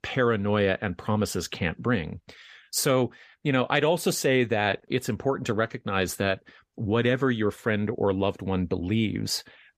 paranoia and promises can't bring. So, you know, I'd also say that it's important to recognize that whatever your friend or loved one believes.